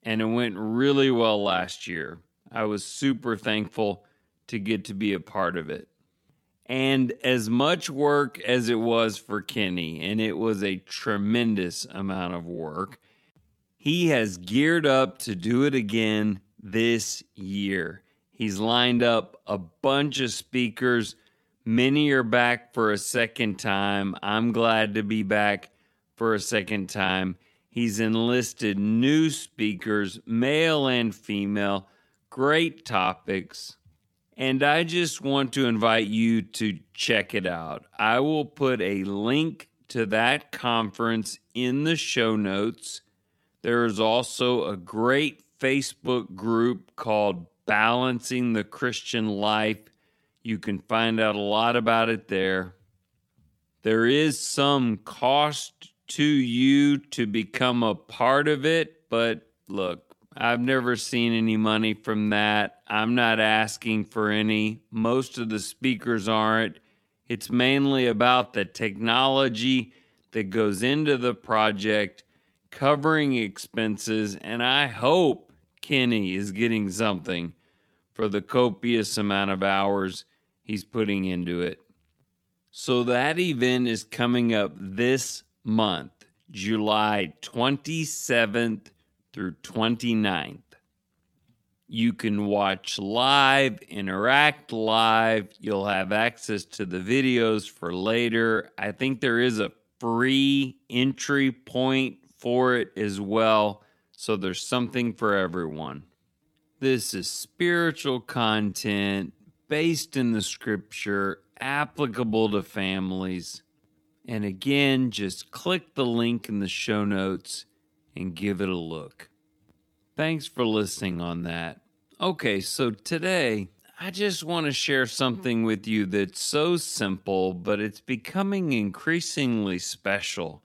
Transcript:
And it went really well last year. I was super thankful to get to be a part of it. And as much work as it was for Kenny, and it was a tremendous amount of work, he has geared up to do it again this year. He's lined up a bunch of speakers. Many are back for a second time. I'm glad to be back for a second time. He's enlisted new speakers, male and female, great topics. And I just want to invite you to check it out. I will put a link to that conference in the show notes. There is also a great Facebook group called Balancing the Christian Life. You can find out a lot about it there. There is some cost to you to become a part of it, but look, I've never seen any money from that. I'm not asking for any. Most of the speakers aren't. It's mainly about the technology that goes into the project, covering expenses, and I hope Kenny is getting something for the copious amount of hours. He's putting into it. So that event is coming up this month, July 27th through 29th. You can watch live, interact live. You'll have access to the videos for later. I think there is a free entry point for it as well. So there's something for everyone. This is spiritual content based in the scripture, applicable to families. And again, just click the link in the show notes and give it a look. Thanks for listening on that. Okay, so today I just want to share something with you that's so simple, but it's becoming increasingly special.